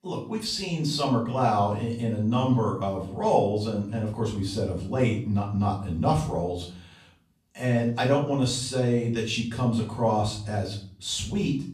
Look, we've seen Summer Glau in, in a number of roles, and, and of course, we've said of late, not not enough roles. And I don't want to say that she comes across as sweet